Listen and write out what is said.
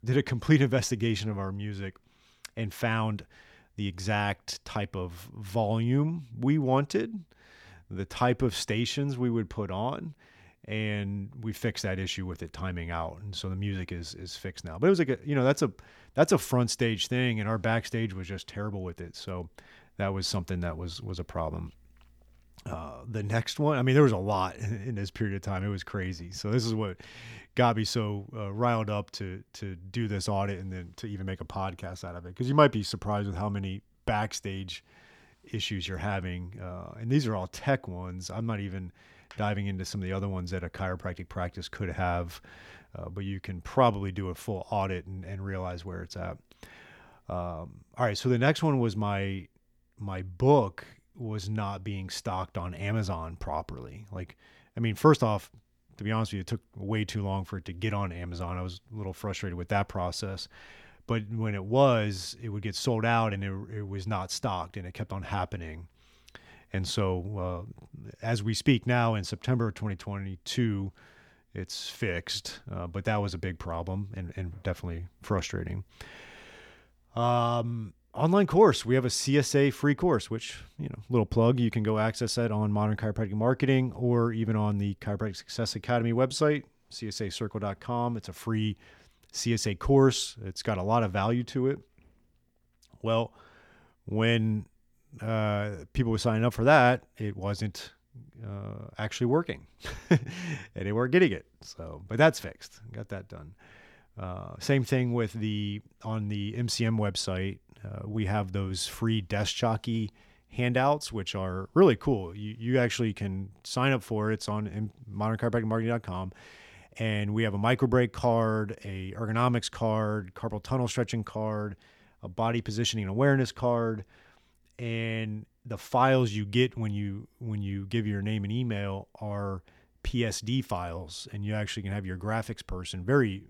did a complete investigation of our music, and found the exact type of volume we wanted, the type of stations we would put on. And we fixed that issue with it timing out, and so the music is is fixed now. But it was like a, you know, that's a that's a front stage thing, and our backstage was just terrible with it. So that was something that was was a problem. Uh, the next one, I mean, there was a lot in, in this period of time. It was crazy. So this is what got me so uh, riled up to to do this audit and then to even make a podcast out of it because you might be surprised with how many backstage issues you're having, uh, and these are all tech ones. I'm not even. Diving into some of the other ones that a chiropractic practice could have, uh, but you can probably do a full audit and, and realize where it's at. Um, all right. So the next one was my my book was not being stocked on Amazon properly. Like, I mean, first off, to be honest with you, it took way too long for it to get on Amazon. I was a little frustrated with that process. But when it was, it would get sold out, and it, it was not stocked, and it kept on happening. And so uh, as we speak now in September of 2022, it's fixed, uh, but that was a big problem and, and definitely frustrating um, online course. We have a CSA free course, which, you know, little plug, you can go access that on modern chiropractic marketing or even on the chiropractic success Academy website, CSA circle.com. It's a free CSA course. It's got a lot of value to it. Well, when uh people were signing up for that it wasn't uh, actually working and they weren't getting it so but that's fixed got that done uh same thing with the on the mcm website uh, we have those free desk jockey handouts which are really cool you, you actually can sign up for it it's on moderncarparkingmarketing.com and we have a micro microbrake card a ergonomics card carpal tunnel stretching card a body positioning awareness card and the files you get when you when you give your name and email are psd files and you actually can have your graphics person very